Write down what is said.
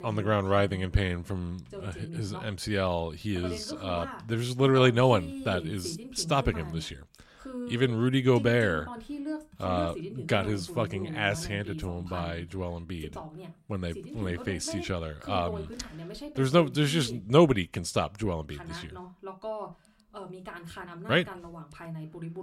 on the ground writhing in pain from uh, his MCL, he is. Uh, there's literally no one that is stopping him this year. Even Rudy Gobert uh, got his fucking ass handed to him by Joel Embiid when they when they faced each other. Um, there's no. There's just nobody can stop Joel Embiid this year. Right.